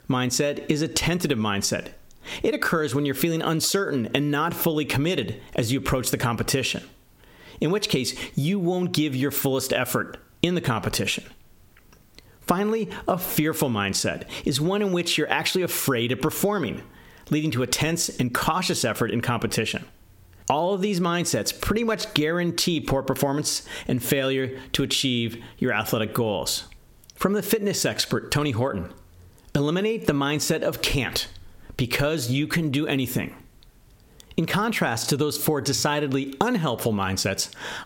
mindset is a tentative mindset. It occurs when you're feeling uncertain and not fully committed as you approach the competition, in which case, you won't give your fullest effort in the competition. Finally, a fearful mindset is one in which you're actually afraid of performing, leading to a tense and cautious effort in competition. All of these mindsets pretty much guarantee poor performance and failure to achieve your athletic goals. From the fitness expert Tony Horton, eliminate the mindset of can't because you can do anything. In contrast to those four decidedly unhelpful mindsets,